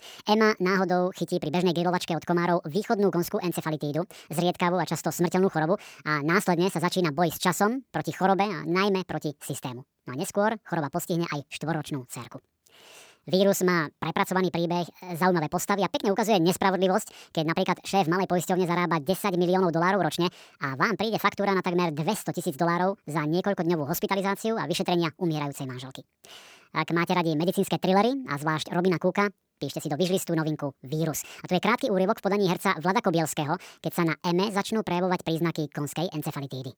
Emma náhodou chytí pri bežnej grilovačke od komárov východnú gonskú encefalitídu, zriedkavú a často smrteľnú chorobu a následne sa začína boj s časom proti chorobe a najmä proti systému. No a neskôr choroba postihne aj štvoročnú cerku. Vírus má prepracovaný príbeh, zaujímavé postavy a pekne ukazuje nespravodlivosť, keď napríklad šéf malej poisťovne zarába 10 miliónov dolárov ročne a vám príde faktúra na takmer 200 tisíc dolárov za niekoľkodňovú hospitalizáciu a vyšetrenia umierajúcej manželky. Ak máte radi medicínske trillery a zvlášť Robina Kúka, píšte si do vyžlistu novinku Vírus. A tu je krátky úryvok v podaní herca Vlada Kobielského, keď sa na EME začnú prejavovať príznaky konskej encefalitídy.